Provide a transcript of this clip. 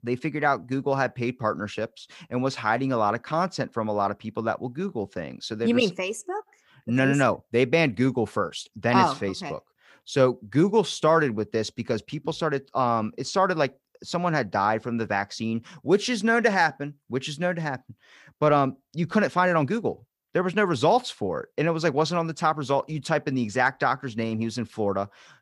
they figured out Google had paid partnerships and was hiding a lot of content from a lot of people that will Google things so they you pres- mean Facebook no no no they banned Google first then oh, it's Facebook okay. so Google started with this because people started um, it started like someone had died from the vaccine which is known to happen which is known to happen but um you couldn't find it on google there was no results for it and it was like wasn't on the top result you type in the exact doctor's name he was in florida